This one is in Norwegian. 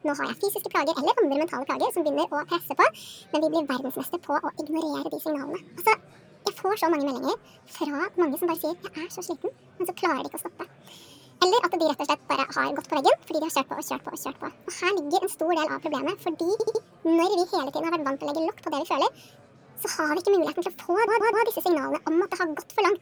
'nå har jeg fysiske plager' eller andre mentale plager som begynner å presse på, men vi blir verdensmestere på å ignorere de signalene. Altså, jeg får så mange meldinger fra mange som bare sier 'Jeg er så sliten', men så klarer de ikke å stoppe. Eller at de rett og slett bare har gått på veggen, fordi de har kjørt på og kjørt på og kjørt på. Og her ligger en stor del av problemet, fordi når vi hele tiden har vært vant til å legge lokk på det vi føler, så har vi ikke muligheten til å få disse signalene om at det har gått for langt,